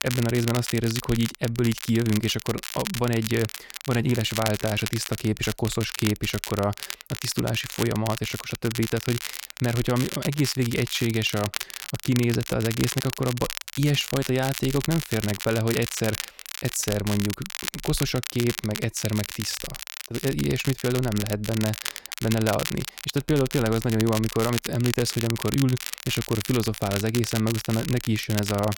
ebben a részben azt érezzük, hogy így ebből így kijövünk, és akkor a, van, egy, van egy éles váltás, a tiszta kép, és a koszos kép, és akkor a, a tisztulási folyamat, és a többi, tehát hogy, mert hogyha egész végig egységes a, a kinézete az egésznek, akkor abban ilyesfajta játékok nem férnek bele, hogy egyszer, egyszer mondjuk koszos a kép, meg egyszer meg tiszta. Tehát ilyesmit például nem lehet benne, benne leadni. És tehát például tényleg az nagyon jó, amikor amit említesz, hogy amikor ül, és akkor filozofál az egészen, meg aztán neki is jön ez a,